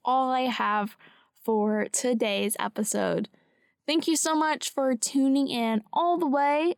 all i have for today's episode thank you so much for tuning in all the way